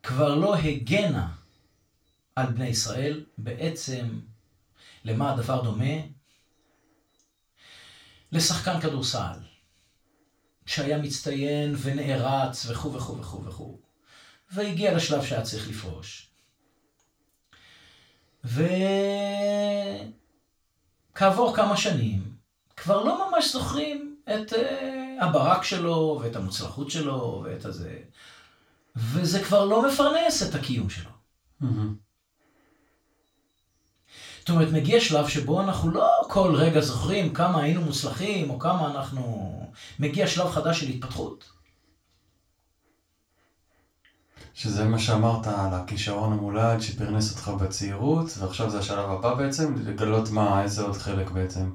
כבר לא הגנה על בני ישראל, בעצם, למה הדבר דומה? לשחקן כדורסל. שהיה מצטיין ונערץ וכו' וכו' וכו' וכו'. והגיע לשלב שהיה צריך לפרוש. וכעבור כמה שנים, כבר לא ממש זוכרים את הברק שלו ואת המוצלחות שלו ואת הזה. וזה כבר לא מפרנס את הקיום שלו. Mm-hmm. זאת אומרת, מגיע שלב שבו אנחנו לא כל רגע זוכרים כמה היינו מוצלחים, או כמה אנחנו... מגיע שלב חדש של התפתחות. שזה מה שאמרת על הכישרון המולד שפרנס אותך בצעירות, ועכשיו זה השלב הבא בעצם, לגלות מה, איזה עוד חלק בעצם.